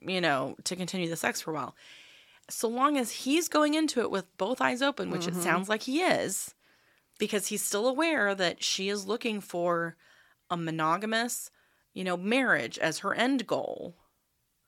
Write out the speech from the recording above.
you know, to continue the sex for a while. So long as he's going into it with both eyes open, which mm-hmm. it sounds like he is. Because he's still aware that she is looking for a monogamous, you know, marriage as her end goal.